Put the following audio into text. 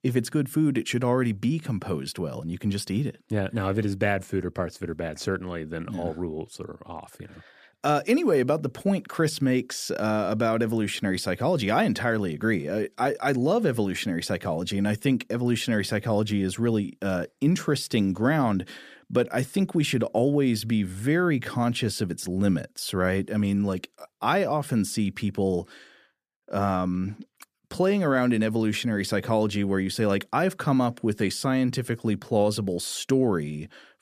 If it's good food, it should already be composed well, and you can just eat it. Yeah. Now, if it is bad food or parts of it are bad, certainly then yeah. all rules are off. You know. Uh, anyway, about the point Chris makes uh, about evolutionary psychology, I entirely agree. I, I, I love evolutionary psychology, and I think evolutionary psychology is really uh, interesting ground, but I think we should always be very conscious of its limits, right? I mean, like, I often see people. Um, Playing around in evolutionary psychology, where you say like i 've come up with a scientifically plausible story